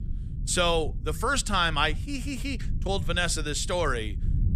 So the first time I he he he told Vanessa this story,